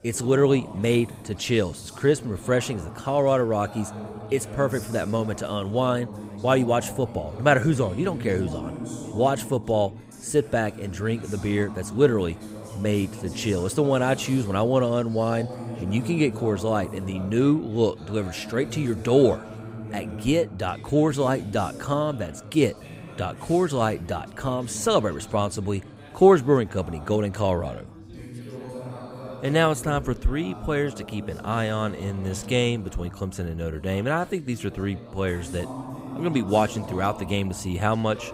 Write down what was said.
It's literally made to chill. It's as crisp and refreshing as the Colorado Rockies. It's perfect for that moment to unwind while you watch football. No matter who's on, you don't care who's on. Watch football, sit back, and drink the beer that's literally made to chill. It's the one I choose when I want to unwind, and you can get Coors Light in the new look delivered straight to your door at get.coorslight.com. That's get.coorslight.com. Celebrate responsibly. Coors Brewing Company, Golden, Colorado. And now it's time for three players to keep an eye on in this game between Clemson and Notre Dame. And I think these are three players that I'm going to be watching throughout the game to see how much